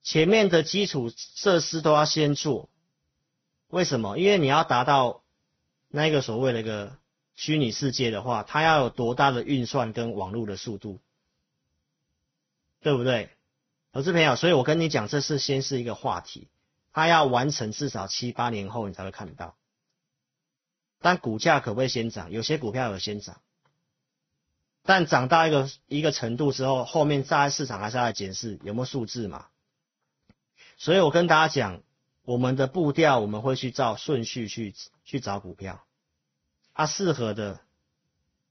前面的基础设施都要先做，为什么？因为你要达到那个所谓的一个虚拟世界的话，它要有多大的运算跟网络的速度，对不对？投资朋友，所以我跟你讲，这是先是一个话题。它要完成至少七八年后，你才会看得到。但股价可不可以先涨？有些股票有先涨，但涨到一个一个程度之后，后面再市场还是要来检视有没有数字嘛。所以我跟大家讲，我们的步调我们会去照顺序去去找股票，啊，适合的